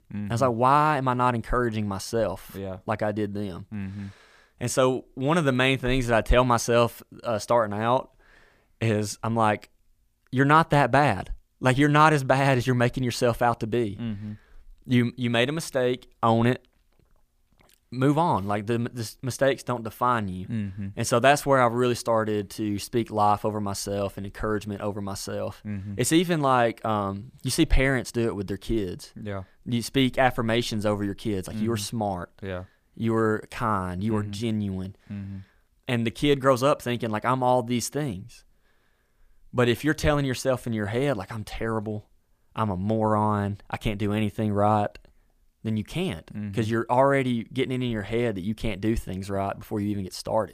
I was like, why am I not encouraging myself yeah. like I did them? Mm-hmm. And so, one of the main things that I tell myself uh, starting out is I'm like, you're not that bad. Like, you're not as bad as you're making yourself out to be. Mm-hmm. You you made a mistake. Own it. Move on. Like the, the mistakes don't define you. Mm-hmm. And so that's where I've really started to speak life over myself and encouragement over myself. Mm-hmm. It's even like um, you see parents do it with their kids. Yeah. You speak affirmations over your kids, like mm-hmm. you are smart. Yeah. You are kind. You mm-hmm. are genuine. Mm-hmm. And the kid grows up thinking like I'm all these things. But if you're telling yourself in your head like I'm terrible. I'm a moron. I can't do anything right. Then you can't, Mm -hmm. because you're already getting it in your head that you can't do things right before you even get